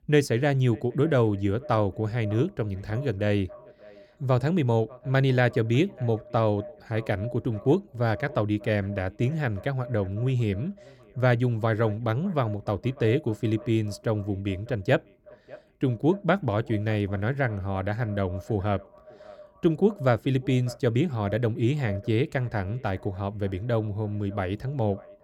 nơi xảy ra nhiều cuộc đối đầu giữa tàu của hai nước trong những tháng gần đây. Vào tháng 11, Manila cho biết một tàu hải cảnh của Trung Quốc và các tàu đi kèm đã tiến hành các hoạt động nguy hiểm và dùng vài rồng bắn vào một tàu tí tế của Philippines trong vùng biển tranh chấp. Trung Quốc bác bỏ chuyện này và nói rằng họ đã hành động phù hợp. Trung Quốc và Philippines cho biết họ đã đồng ý hạn chế căng thẳng tại cuộc họp về Biển Đông hôm 17 tháng 1